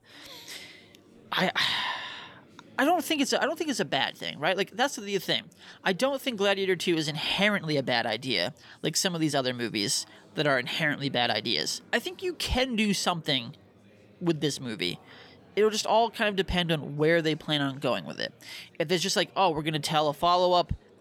i I don't think it's a, I don't think it's a bad thing right like that's the thing I don't think Gladiator 2 is inherently a bad idea like some of these other movies that are inherently bad ideas I think you can do something with this movie it'll just all kind of depend on where they plan on going with it if it's just like oh we're gonna tell a follow-up